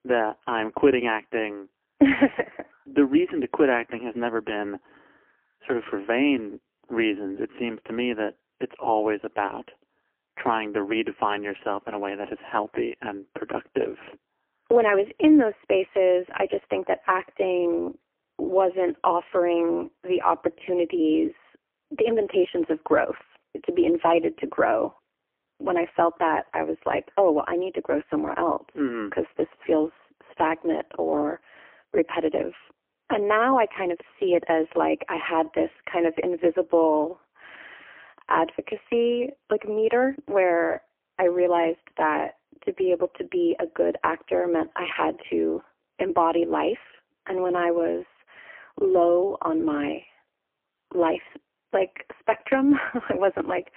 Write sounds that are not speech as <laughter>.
that I'm quitting acting. <laughs> the reason to quit acting has never been sort of for vain reasons. It seems to me that it's always about trying to redefine yourself in a way that is healthy and productive. When I was in those spaces, I just think that acting wasn't offering the opportunities, the invitations of growth, to be invited to grow when i felt that i was like oh well i need to grow somewhere else because mm-hmm. this feels stagnant or repetitive and now i kind of see it as like i had this kind of invisible advocacy like meter where i realized that to be able to be a good actor meant i had to embody life and when i was low on my life like spectrum, <laughs> I wasn't like